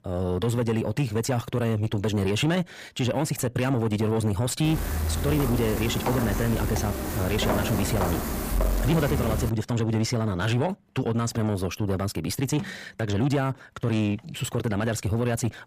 dozvedeli o tých veciach, ktoré my tu bežne riešime. Čiže on si chce priamo vodiť rôznych hostí, s ktorými bude riešiť podobné témy, aké sa riešia v našom vysielaní. Výhoda tejto relácie bude v tom, že bude vysielaná naživo tu od nás, priamo zo štúdia v Banskej Bystrici. Takže ľudia, ktorí sú skôr teda maďarsky hovoriaci,